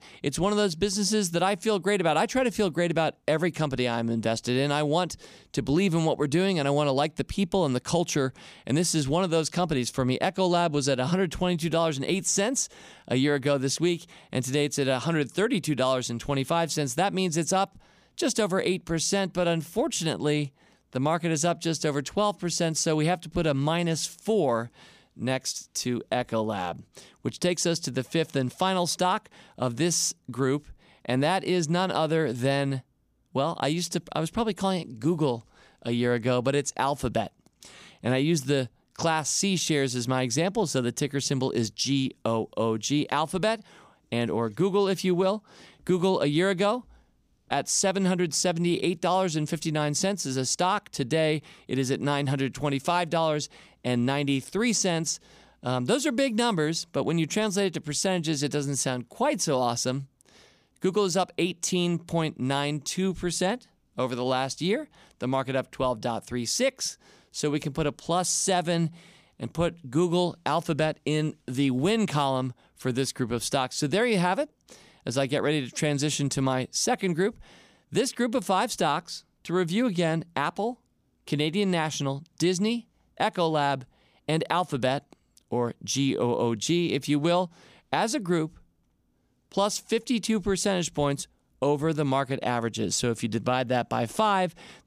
It's one of those businesses that I feel great about. I try to feel great about every company I'm invested in. I want to believe in what we're doing and I want to like the people and the culture. And this is one of those companies for me. Ecolab was at $122.08 a year ago this week. And today it's at $132.25. That means it's up just over 8%. But unfortunately, the market is up just over 12% so we have to put a minus 4 next to ecolab which takes us to the fifth and final stock of this group and that is none other than well i used to i was probably calling it google a year ago but it's alphabet and i use the class c shares as my example so the ticker symbol is g-o-o-g alphabet and or google if you will google a year ago at $778.59 as a stock. Today it is at $925.93. Um, those are big numbers, but when you translate it to percentages, it doesn't sound quite so awesome. Google is up 18.92% over the last year, the market up 12.36. So we can put a plus seven and put Google Alphabet in the win column for this group of stocks. So there you have it. As I get ready to transition to my second group, this group of five stocks to review again Apple, Canadian National, Disney, Ecolab, and Alphabet, or G O O G, if you will, as a group plus 52 percentage points over the market averages. So if you divide that by five,